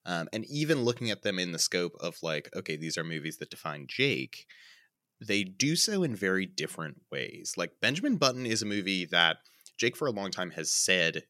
and even looking at them in the scope of, like, okay, these are movies that define Jake, they do so in very different ways. Like, Benjamin Button is a movie that Jake, for a long time, has said